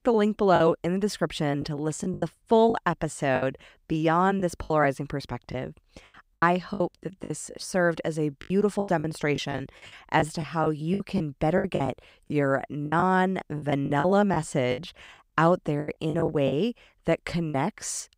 the link below in the description to listen to the full episode beyond this polarizing perspective. I hope that this served as a beautiful demonstration as to how you can better get your non vanilla message out there in a way that connects